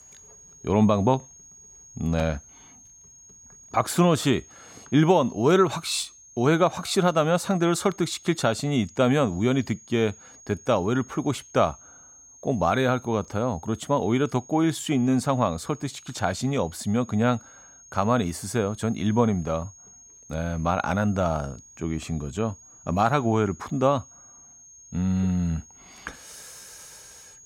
방법? 네. 박순호 씨 1번 오해를 확실히 오해가 확실하다면 상대를 설득시킬 자신이 있다면 우연히 듣게 됐다 오해를 풀고 싶다 꼭 말해야 할것 같아요 그렇지만 오히려 더 꼬일 수 있는 상황 설득시킬 자신이 없으면 그냥 가만히 있으세요 전 1번입니다 네, 말안 한다 쪽이신 거죠 아, 말하고 오해를 푼다